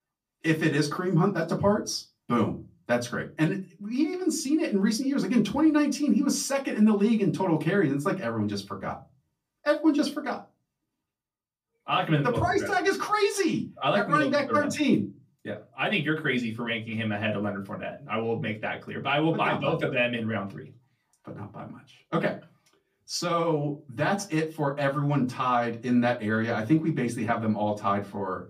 If it is cream hunt that departs, boom, that's great. And we've even seen it in recent years. Again, like 2019, he was second in the league in total carries. And it's like everyone just forgot. Everyone just forgot. I like him in the. The price the tag is crazy. I like running back 13. Yeah, I think you're crazy for ranking him ahead of Leonard Fournette. I will make that clear, but I will but buy both of much. them in round three, but not by much. Okay. So that's it for everyone tied in that area. I think we basically have them all tied for